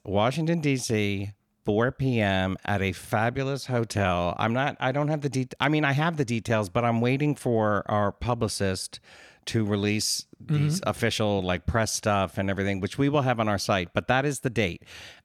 Washington, D.C. 4 p.m. at a fabulous hotel. I'm not, I don't have the, de- I mean, I have the details, but I'm waiting for our publicist to release these mm-hmm. official like press stuff and everything, which we will have on our site. But that is the date